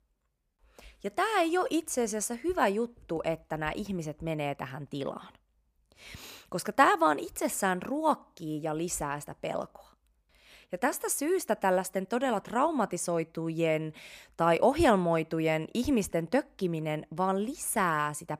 Ja tämä ei ole itse asiassa hyvä juttu, että nämä ihmiset menee tähän tilaan. Koska tämä vaan itsessään ruokkii ja lisää sitä pelkoa. Ja tästä syystä tällaisten todella traumatisoitujen tai ohjelmoitujen ihmisten tökkiminen vaan lisää sitä